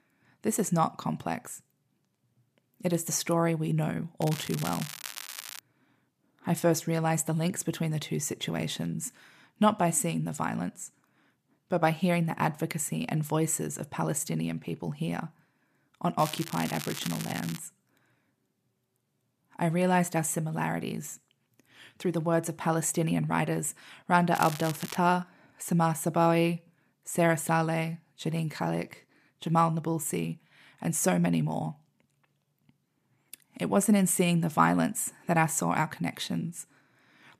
this is not complex. It is the story we know all too well. I first realised the links between the two situations, not by seeing the violence, but by hearing the advocacy and voices of Palestinian people here on occupied Aboriginal lands. I realised our similarities through the words of Palestinian writers Randa Abdel Fattah, Samar Sabawi. Sarah Saleh, Janine Kalik, Jamal Nabulsi, and so many more. It wasn't in seeing the violence that I saw our connections,